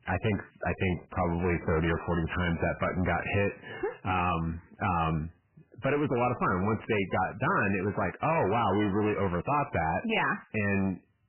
I think I think probably thirty or forty times that button got hit, mm-hmm. um, um, but it was a lot of fun. Once they got done, it was like, oh wow, we really overthought that. Yeah. And